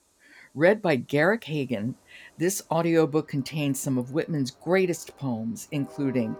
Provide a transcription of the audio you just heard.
Read by Garrick Hagan, this audiobook contains some of Whitman's greatest poems including